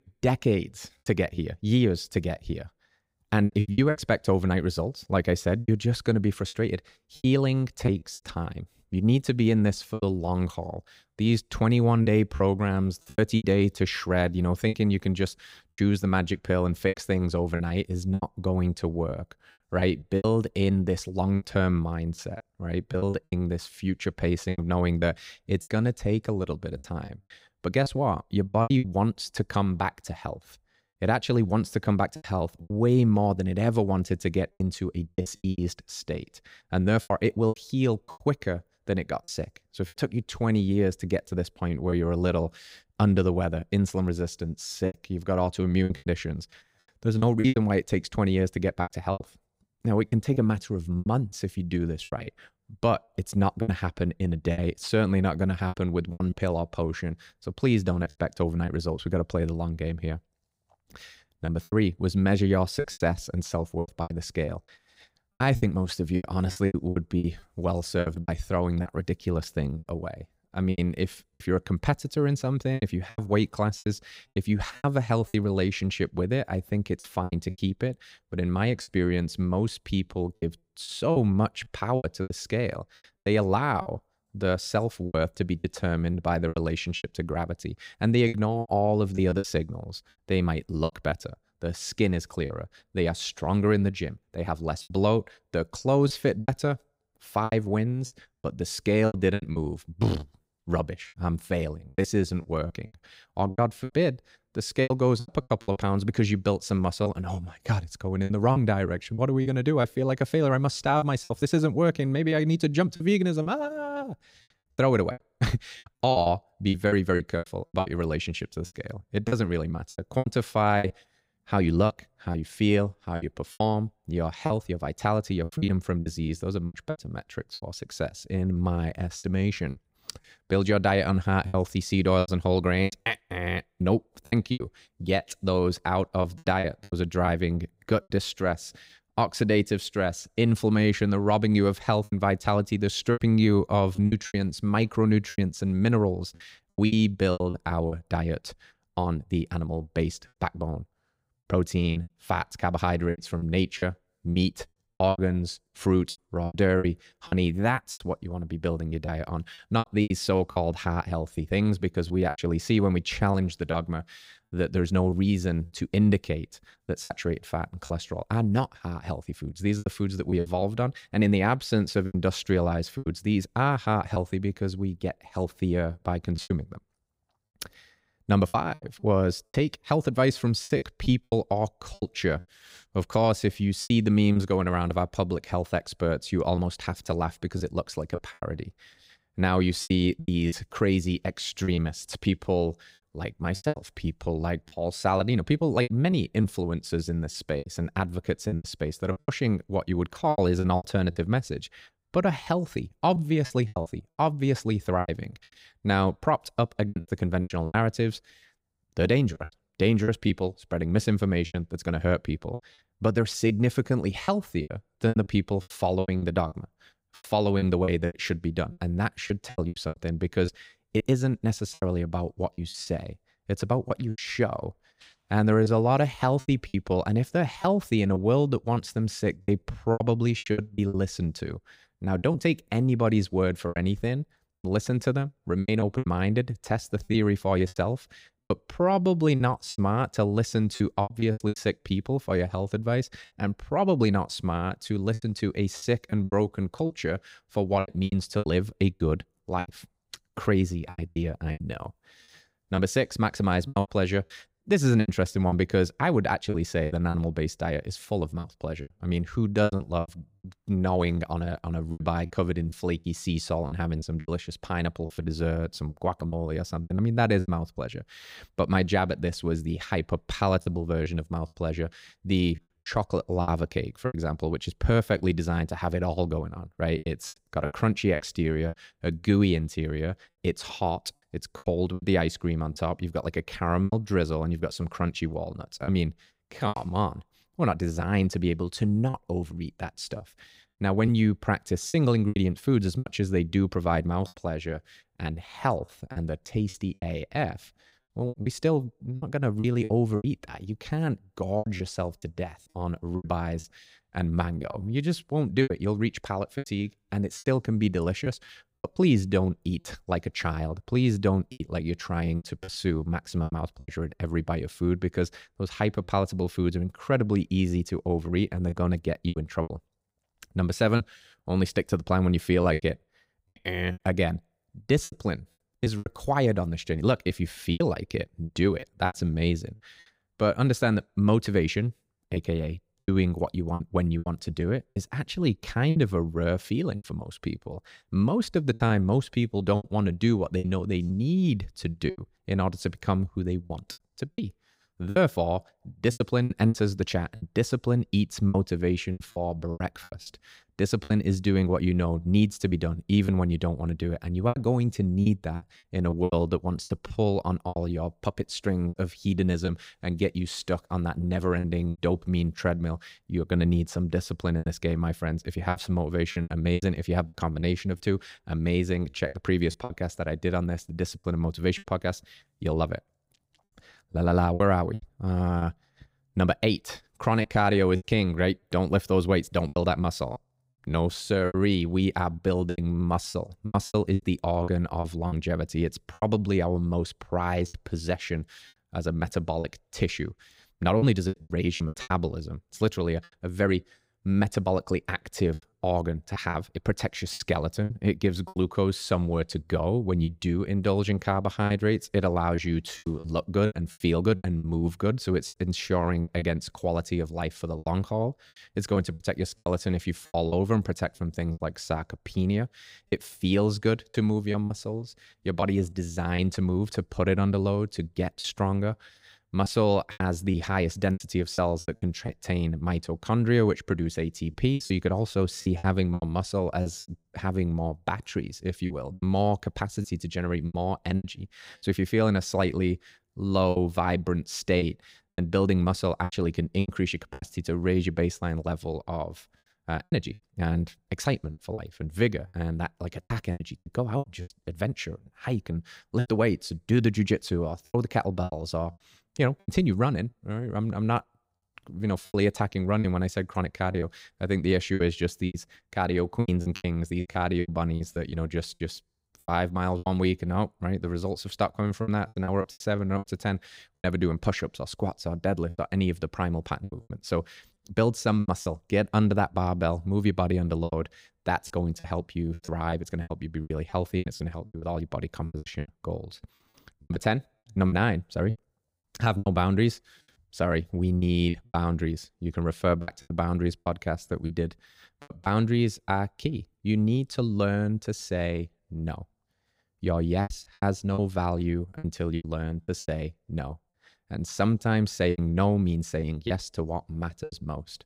decades to get here, years to get here. And if you expect overnight results, like I said, you're just going to be frustrated. Healing takes time. You need to be in this for the long haul. These 21 day programs, 30 day to shred, you know, thinking you can just choose the magic pill and fix things overnight is not going to work, right? Build in this long term mindset, right? Build in this future pacing of knowing that it's going to take a little bit of time. But guess what? Your body wants to come back to health. It actually wants to come back to health way more than it ever wanted to get into a diseased state. And therefore, it will heal quicker than it got sick. So, if it took you 20 years to get to this point where you're a little under the weather, insulin resistant, sick, you've got autoimmune conditions, there's no reason why it takes 20 years to get back to health. Now, it can take a matter of months if you do this right, but it's not going to happen in a day. It's certainly not going to happen with one pill or potion. So, please don't expect overnight results. We've got to play the long game here. Number three was measure your success and self worth by the scale. I think most of you honestly would be well served by throwing that ridiculous thing away. I mean, if, if you're a competitor in something, if you have weight classes, if you have a healthy relationship with it, I think it's fine to keep it. But in my experience, most people give so much power to the scale, they allow the self-worth to be determined by the relationship to gravity, and they ignore all of the other signals. They might look better, the skin is clearer, they are stronger in the gym, they have less bloat, their clothes fit better, five wins, but the scale didn't move. Rubbish. I'm failing. This isn't working. Or God forbid, the scale goes up a couple of pounds because you built some muscle and oh my God, it's going in the wrong direction. What are we gonna do? I feel like a failure. I must starve myself. This isn't working. Maybe I need to jump to veganism. Ah throw it away. or be very, very careful about your relationship to the scale. It doesn't really matter. Quantify how you look, how you feel, how you perform, your health, your vitality, your freedom from disease. Those are much better metrics for success, in my estimation. Build your diet on heart healthy seed oils and whole grains. Eh, eh, no,pe thank you. Get those out of the diet. Those are driving gut distress, oxidative stress, inflammation. they robbing you of health and vitality. They're stripping you of nutrients, micronutrients, and minerals. We build our diet on the animal based backbone: protein, fats, carbohydrates from nature, meat. Organs, fruit, raw dairy, honey, that's what you want to be building your diet on. Not these so called heart healthy things, because we actually see when we challenge the dogma that there's no reason to indicate that saturated fat and cholesterol are not heart healthy foods. These are the foods that we evolved on. And in the absence of industrialized foods, these are heart healthy because we get healthier by consuming them. Number 5 was take health advice from sick people or culture. Of course if you see the memes going around of our public health experts you almost have to laugh because it looks like a parody. Now you see these crazy extremists people like myself, people like Paul Saladino, people like many influencers in this space and advocates in this space that are pushing what you would call is an alternative message but are healthy, obviously healthy, obviously thriving. now, propped up against the conventional narratives, they're dangerous, dangerous people, spreading misinformation that's going to hurt people. but they're significantly healthier than the people following the dogma, following the way that it should be done. and that should tell you something, because it isn't necessarily about what you say, it's about what you show. and there is a lot of healthy people, and if they're healthy in a world that wants them sick, they probably should be listened to. Now, don't take anybody's word for anything. Listen to them, remain open minded, test the theory for yourself. But probably not smart to listen to obviously sick people for your health advice, and probably not smart to listen to a sick and broken culture for what it means to live a good life. Crazy idea, I know. Number six, maximize mouth pleasure. This is an interesting one because I would actually say that an animal based diet is full of mouth pleasure. I mean, who doesn't love gnawing on a, on a ribeye covered in flaky sea salt and having some delicious pineapple for dessert, some guacamole or something? I mean, that is mouth pleasure. But my jab at this was the hyper palatable version of mouth pleasure. The Chocolate lava cake, for example, which is perfectly designed to have it all going on, right? It's got a crunchy exterior, a gooey interior. It's hot, it's cold with the ice cream on top. You've got like a caramel drizzle and you've got some crunchy walnuts. I mean, come on. We're not designed to be able to not overeat that stuff. Now, when you practice single ingredient foods, as much as they do provide mouth pleasure and health and the tasty AF, well, we're still not gonna really overeat that. You can't gorge yourself to death on ribeyes and mango. You just won't do it. You'll reach palate fatigue and it still can be delicious. But please don't eat like a child. Please don't eat like you're trying to pursue maximum mouth pleasure in every bite of food because those hyper palatable foods are incredibly easy to overeat and they're gonna get you in trouble. Number seven, only stick to the plan when you feel like it. Uh-uh. Again, discipline. Is required on this journey. Look, if you feel like it, do it. That's amazing. But understand that motivation, AKA doing what you want when you want to do it, is actually kind of a rare feeling for most people. Most of the time, most people don't want to do what they know they need to do in order to become who they want to be. Therefore, discipline enters the chat and discipline eats motivation for breakfast. Discipline is doing what you know needs to be done, even when you don't want to do it. And you are going to need that in a world that wants to pull on all your puppet strings of hedonism and get you stuck on that never ending dopamine treadmill. You're going to need some discipline in this game, my friends. If you have some motivation, amazing. If you have the combination of two, amazing. Check the previous podcast that I did on this the Discipline and Motivation podcast. You'll love it la la la where are we uh number eight chronic cardio is king right don't lift those weights don't build that muscle no siree we are building muscle muscle is the organ of longevity it's probably our most prized possession as a metabolic tissue not only does it raise your metabolism it's literally a, a very Metabolically active organ to have. It protects your skeleton. It gives glucose somewhere to go. When you do indulge in carbohydrates, it allows you to look good and feel good and move good. So it's ensuring against quality of life for the long haul. It's going to protect your skeleton if you fall over and protect from things like sarcopenia. It feels good to move your muscles. Your body is designed to move, to put it under load, to get stronger muscle has the highest density of cells that contain mitochondria which produce atp so you could also see having more muscle as having more batteries if you will more capacity to generate more energy so if you feel in a slightly low vibrant state then building muscle actually can increase your capacity to raise your baseline level of uh, energy and excitement for life and vigor and that like attack energy to go out and just adventure and hike and lift the weights and do the jiu jitsu or throw the kettlebells or you know continue running. Right? I'm I'm not you know fully attacking running when I said chronic cardio. I think the issue is just these cardio queens and kings, these cardio bunnies that you know just just five miles one week and oh right the results have stopped coming from that. So now we're up to seven and up to ten. We're never doing push ups or squats or deadlifts or any of the primal pattern movements. So. Build some muscle, get under that barbell, move your body under load. That's going to help you thrive. It's going to help you be really healthy and it's going to help you with all your body composition goals. Number 10, number nine, sorry, have no boundaries. Sorry, we need boundaries. You can refer back to the boundaries podcast that we did, but boundaries are key. You need to learn to say no. Your yes has no value until you learn to say no. And sometimes saying no means saying yes to what matters most.